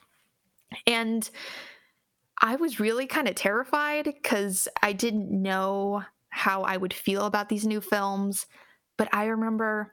and i was really kind of terrified because i didn't know how i would feel about these new films but i remember